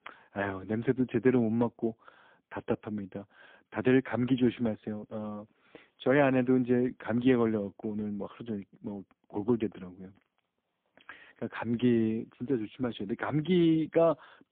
아유, 냄새도 제대로 못 맡고 답답합니다. 다들 감기 조심하세요. 어, 저희 아내도 이제 감기에 걸려 고 오늘 뭐 하루 종일 뭐 골골대더라고요. 감기 진짜 조심하셔야 돼는 감기가